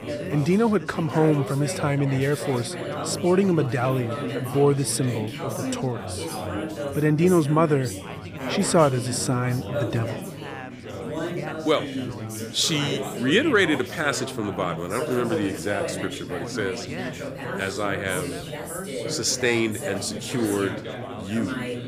Andino had come home from his time in the Air Force sporting a medallion that bore the symbol of the Taurus. But Andino's mother, she saw it as a sign of the devil. Well, she reiterated a passage from the Bible, and I don't remember the exact scripture, but it says, "As I have sustained and secured you,